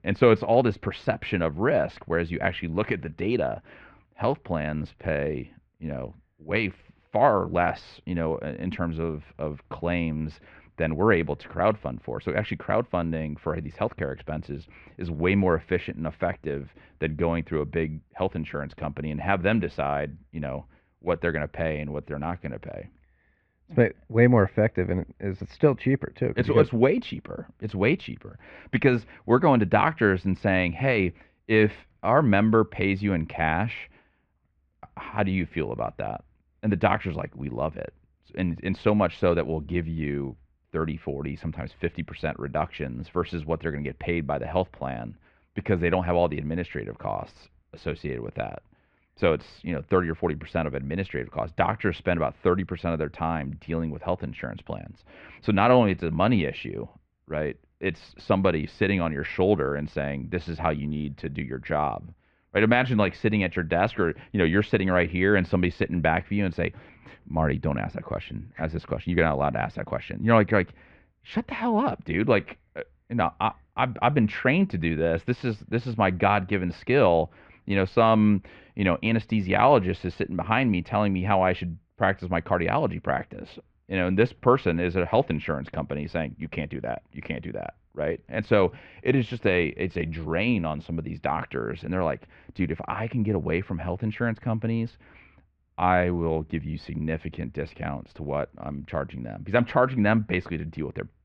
and so it's all this perception of risk whereas you actually look at the data health plans pay you know way f- far less you know in terms of of claims than we're able to crowdfund for. So, actually, crowdfunding for these healthcare expenses is way more efficient and effective than going through a big health insurance company and have them decide you know, what they're going to pay and what they're not going to pay. It's way more effective and it's still cheaper too. It's, it's way cheaper. It's way cheaper because we're going to doctors and saying, hey, if our member pays you in cash, how do you feel about that? And the doctor's like, we love it. And, and so much so that we'll give you. 30-40 sometimes 50% reductions versus what they're going to get paid by the health plan because they don't have all the administrative costs associated with that so it's you know 30 or 40% of administrative costs doctors spend about 30% of their time dealing with health insurance plans so not only it's a money issue right it's somebody sitting on your shoulder and saying this is how you need to do your job Right? imagine like sitting at your desk or you know you're sitting right here and somebody's sitting back for you and say Marty don't ask that question ask this question you're not allowed to ask that question and you're like you're like shut the hell up dude like you know I I've, I've been trained to do this this is this is my god-given skill you know some you know anesthesiologist is sitting behind me telling me how I should practice my cardiology practice you know and this person is a health insurance company saying you can't do that you can't do that right and so it is just a it's a drain on some of these doctors and they're like dude if i can get away from health insurance companies i will give you significant discounts to what i'm charging them because i'm charging them basically to deal with their